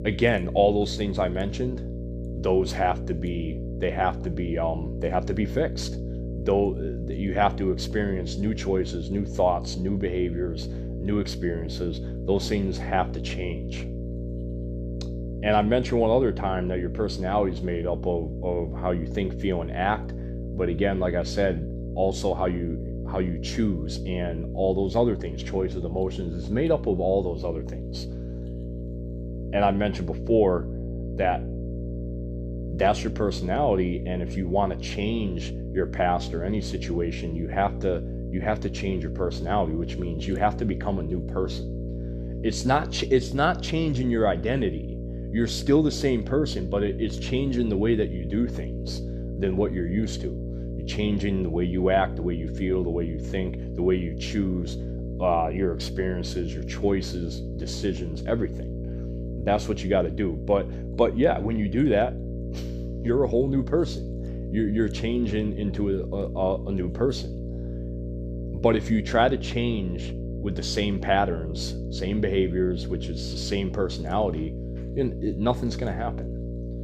again all those things i mentioned those have to be they have to be um they have to be fixed Though that you have to experience new choices, new thoughts, new behaviors, new experiences, those things have to change. And I mentioned one other time that your personality is made up of of how you think, feel, and act. But again, like I said, also how you how you choose and all those other things, choices, emotions is made up of all those other things. And I mentioned before that that's your personality, and if you want to change. Your past or any situation, you have to you have to change your personality, which means you have to become a new person. It's not ch- it's not changing your identity. You're still the same person, but it, it's changing the way that you do things than what you're used to. You're changing the way you act, the way you feel, the way you think, the way you choose uh, your experiences, your choices, decisions, everything. That's what you got to do. But but yeah, when you do that, you're a whole new person. You're changing into a, a, a new person, but if you try to change with the same patterns, same behaviors, which is the same personality, then nothing's going to happen.